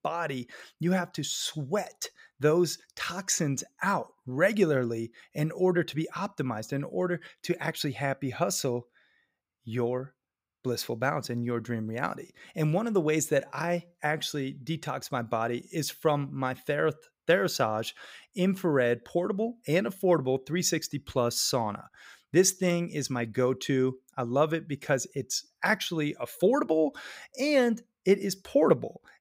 body. You have to sweat those toxins out regularly in order to be optimized in order to actually happy hustle your Blissful balance in your dream reality. And one of the ways that I actually detox my body is from my Therasage Infrared Portable and Affordable 360 Plus Sauna. This thing is my go-to. I love it because it's actually affordable and it is portable.